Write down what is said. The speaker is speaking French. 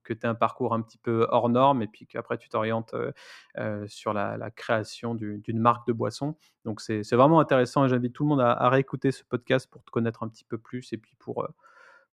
que tu as un parcours un petit peu hors norme et puis qu'après tu t'orientes euh, sur la, la création du, d'une marque de boisson. Donc c'est, c'est vraiment intéressant et j'invite tout le monde à, à réécouter ce podcast pour te connaître un petit peu plus et puis pour, euh,